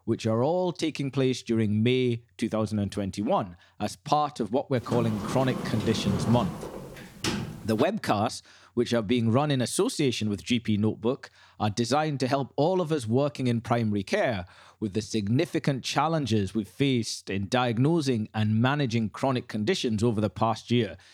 which are all taking place during May 2021 as part of what we're calling Chronic Conditions Month. The webcasts, which are being run in association with GP Notebook, are designed to help all of us working in primary care with the significant challenges we've faced in diagnosing and managing chronic conditions over the past year